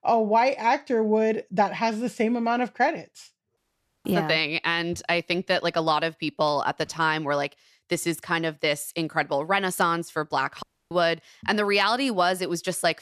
a white actor would that has the same amount of credits. that's yeah. the thing, and I think that like a lot of people at the time were like, "This is kind of this incredible renaissance for Black Hollywood," and the reality was it was just